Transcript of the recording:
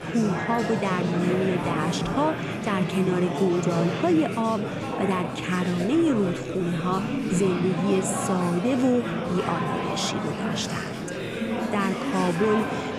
کوه ها و در میون دشت ها در کنار گودال های آب و در کرانه رودخونه ها زندگی ساده و بیالایشی رو داشتند. در کابل